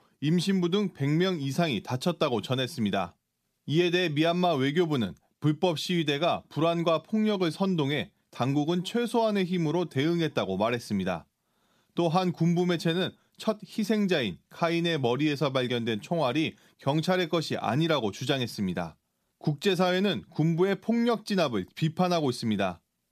임신부 등 100명 이상이 다쳤다고 전했습니다. 이에 대해 미얀마 외교부는 불법 시위대가 불안과 폭력을 선동해 당국은 최소한의 힘으로 대응했다고 말했습니다. 또한 군부 매체는 첫 희생자인 카인의 머리에서 발견된 총알이 경찰의 것이 아니라고 주장했습니다. 국제사회는 군부의 폭력 진압을 비판하고 있습니다.